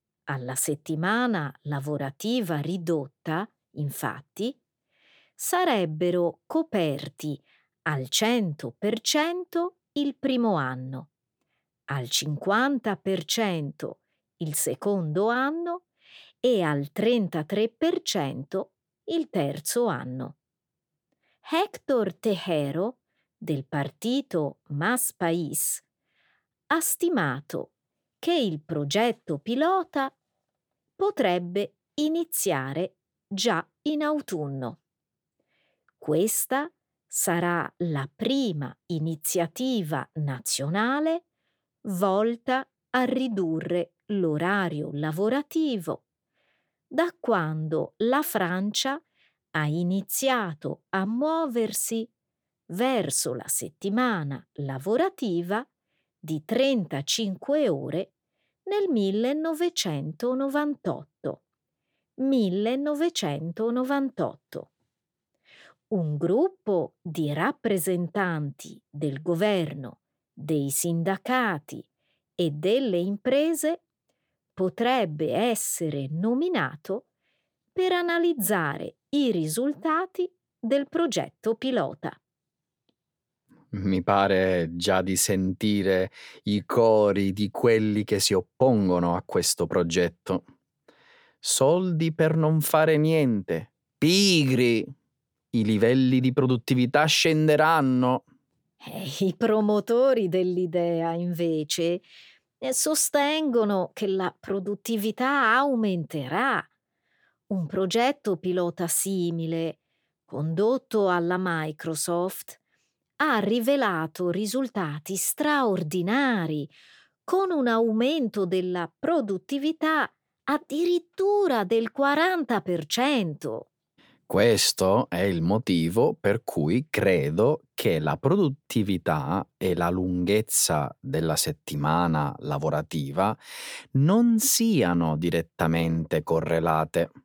alla settimana lavorativa ridotta, infatti, sarebbero coperti al 100% il primo anno, al 50% il secondo anno e al 33% il terzo anno. Hector Tejero, del partito Mas País, ha stimato che il progetto pilota potrebbe iniziare già in autunno. Questa sarà la prima iniziativa nazionale volta a ridurre l'orario lavorativo da quando la Francia ha iniziato a muoversi verso la settimana lavorativa di 35 ore nel 1998 1998 un gruppo di rappresentanti del governo, dei sindacati e delle imprese potrebbe essere nominato per analizzare i risultati del progetto pilota. Mi pare già di sentire i cori di quelli che si oppongono a questo progetto. Soldi per non fare niente. Pigri. I livelli di produttività scenderanno? I promotori dell'idea invece sostengono che la produttività aumenterà. Un progetto pilota simile, condotto alla Microsoft, ha rivelato risultati straordinari, con un aumento della produttività addirittura del 40%. Questo è il motivo per cui credo che la produttività e la lunghezza della settimana lavorativa non siano direttamente correlate.